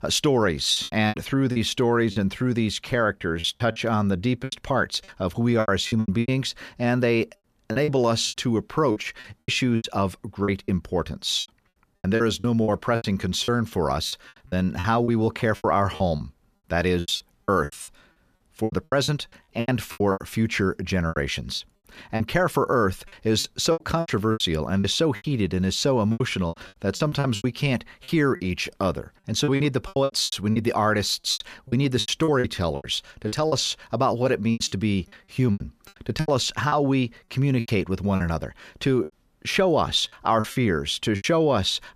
uh, stories and through these stories and through these characters touch on the deepest parts of who we are as human beings and they enable us to approach issues of great importance and there is no more pressing concern for us than how we will care for our home, that is, Earth, for the present and for future generations. And care for Earth is so controversial and is so heated and is so emotional that sometimes we can't hear each other. And so we need the poets, we need the artists, we need the storytellers to tell us about what it means to be human, to tell us how we communicate with one another, to Show us our fears, to show us